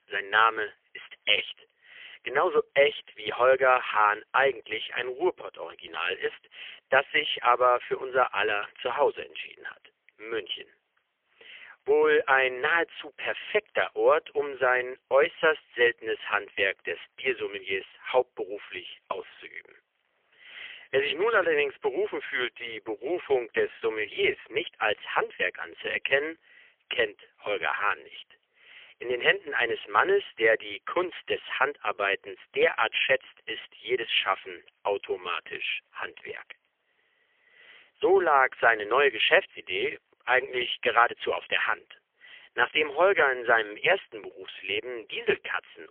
Sein Name ist echt. Genauso echt, wie Holger Hahn eigentlich ein Ruhrpott-Original ist, das sich aber für unser aller Zuhause entschieden hat: München. Wohl ein nahezu perfekter Ort, um sein äußerst seltenes Handwerk des Biersommeliers hauptberuflich auszuüben. Wer sich nun allerdings berufen fühlt, die Berufung des Sommeliers nicht als Handwerk anzuerkennen, kennt Holger Hahn nicht. In den Händen eines Mannes, der die Kunst des Handarbeitens derart schätzt, ist jedes Schaffen automatisch Handwerk. So lag seine neue Geschäftsidee eigentlich geradezu auf der Hand. Nachdem Holger in seinem ersten Berufsleben Dieselkatzen